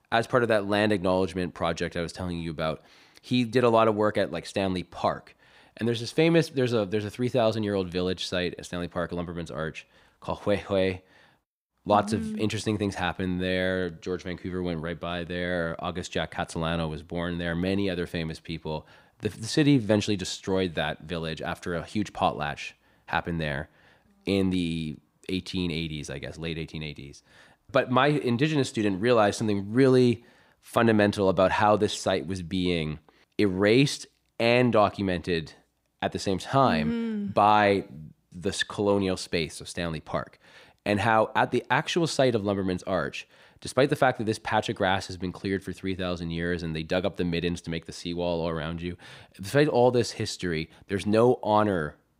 as part of that land acknowledgment project I was telling you about he did a lot of work at, like, Stanley Park. And there's this famous, there's a 3,000-year-old there's a village site at Stanley Park, Lumberman's Arch, called Huehue. Hue. Lots mm-hmm. of interesting things happened there. George Vancouver went right by there. August Jack Catsalano was born there. Many other famous people. The, the city eventually destroyed that village after a huge potlatch happened there in the 1880s, I guess, late 1880s. But my indigenous student realized something really fundamental about how this site was being erased and documented at the same time mm-hmm. by this colonial space of Stanley Park and how at the actual site of Lumberman's Arch despite the fact that this patch of grass has been cleared for 3000 years and they dug up the middens to make the seawall all around you despite all this history there's no honor